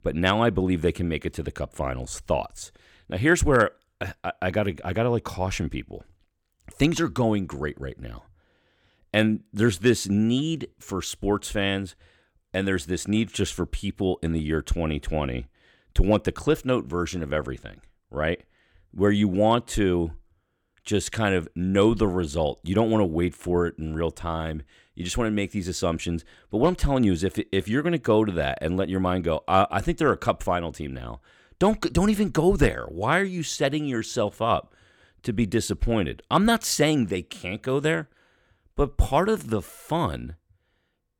but now I believe they can make it to the cup finals." Thoughts. Now here's where I got to I got to like caution people. Things are going great right now. And there's this need for sports fans and there's this need just for people in the year 2020 to want the cliff note version of everything, right? Where you want to just kind of know the result. You don't want to wait for it in real time. You just want to make these assumptions. But what I'm telling you is, if, if you're going to go to that and let your mind go, I, I think they're a cup final team now. Don't don't even go there. Why are you setting yourself up to be disappointed? I'm not saying they can't go there, but part of the fun